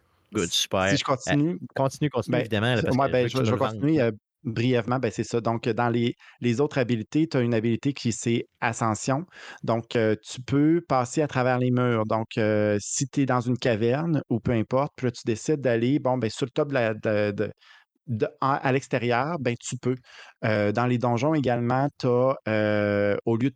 Good, super. Si je continue... Ah, continue, continue, ben, évidemment. Moi, ben, je vais continuer brièvement, ben c'est ça. Donc, dans les, les autres habilités, tu as une habilité qui c'est ascension. Donc, euh, tu peux passer à travers les murs. Donc, euh, si tu es dans une caverne ou peu importe, puis là, tu décides d'aller, bon, ben sur le top de, la, de, de, de en, à l'extérieur, ben tu peux. Euh, dans les donjons également, tu as, euh, au lieu